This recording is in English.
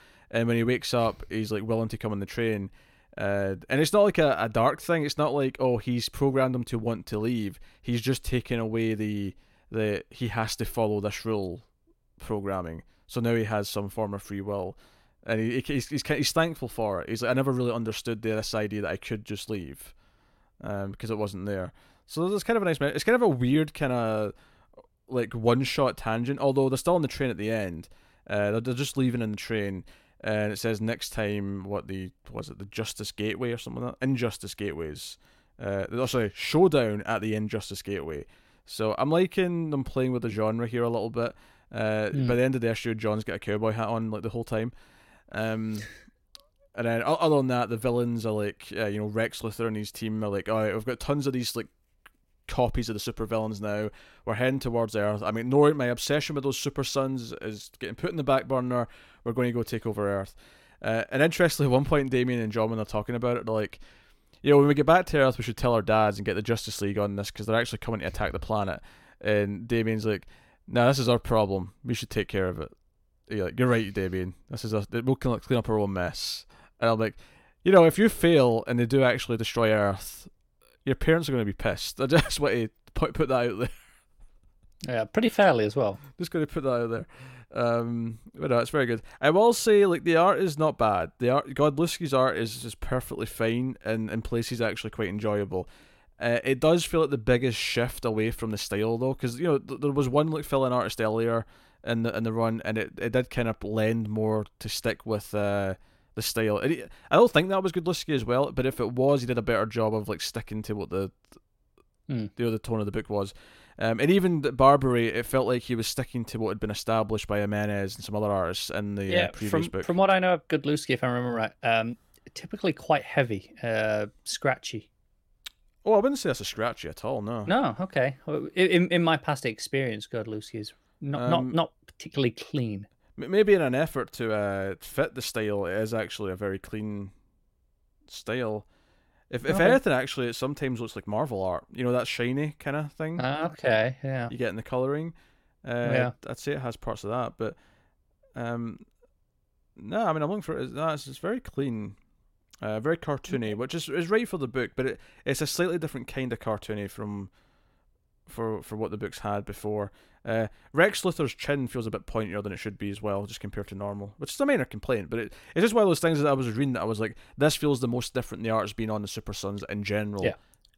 And when he wakes up, he's like willing to come on the train. Uh, and it's not like a, a dark thing. It's not like oh, he's programmed him to want to leave. He's just taken away the the he has to follow this rule, programming. So now he has some form of free will. And he, he's, he's, he's thankful for it. He's like, I never really understood the, this idea that I could just leave um, because it wasn't there. So it's kind of a nice, it's kind of a weird kind of like one shot tangent. Although they're still on the train at the end, uh, they're, they're just leaving in the train. And it says next time, what the what was it, the Justice Gateway or something like that? Injustice Gateways. There's uh, also showdown at the Injustice Gateway. So I'm liking them playing with the genre here a little bit. Uh, mm. By the end of the issue, John's got a cowboy hat on like the whole time um and then other than that the villains are like uh, you know rex luther and his team are like all right we've got tons of these like copies of the super villains now we're heading towards earth i mean, ignoring my obsession with those super sons is getting put in the back burner we're going to go take over earth uh, and interestingly at one point damien and john when they're talking about it they're like you know when we get back to earth we should tell our dads and get the justice league on this because they're actually coming to attack the planet and damien's like no nah, this is our problem we should take care of it you're, like, you're right Damien. this is a we'll clean up our own mess and i'm like you know if you fail and they do actually destroy earth your parents are going to be pissed i just want to put that out there yeah pretty fairly as well I'm just going to put that out there um but no it's very good i will say like the art is not bad the art God, art is just perfectly fine and in places actually quite enjoyable uh, it does feel like the biggest shift away from the style though because you know th- there was one like in artist earlier in the, in the run, and it, it did kind of lend more to stick with uh, the style. And he, I don't think that was Goodlewski as well, but if it was, he did a better job of like sticking to what the mm. the other tone of the book was. Um, and even Barbary, it felt like he was sticking to what had been established by Jiménez and some other artists in the yeah, uh, previous from, book. From what I know of Goodlewski, if I remember right, um, typically quite heavy. uh, Scratchy. Oh, I wouldn't say that's a scratchy at all, no. No, okay. In, in my past experience, Lucy is not... Um, not, not particularly clean maybe in an effort to uh fit the style it is actually a very clean style if Go if ahead. anything actually it sometimes looks like marvel art you know that shiny kind of thing uh, okay yeah you get in the coloring uh yeah I'd, I'd say it has parts of that but um no i mean i'm looking for that it's, it's very clean uh very cartoony mm-hmm. which is right for the book but it it's a slightly different kind of cartoony from for for what the books had before uh, Rex Luthor's chin feels a bit pointier than it should be as well, just compared to normal, which is a minor complaint. But it, it's just one of those things that I was reading that I was like, this feels the most different in the art has been on the Super Suns in general. Yeah.